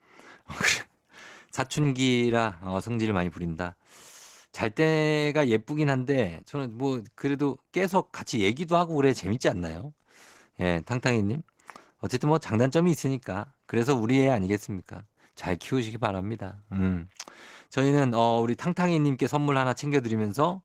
사춘기라 성질을 많이 부린다. 잘 때가 예쁘긴 한데 저는 뭐 그래도 계속 같이 얘기도 하고 그래 재밌지 않나요? 예, 탕탕이님. 어쨌든 뭐 장단점이 있으니까 그래서 우리 애 아니겠습니까? 잘 키우시기 바랍니다. 음. 저희는, 어, 우리 탕탕이님께 선물 하나 챙겨드리면서,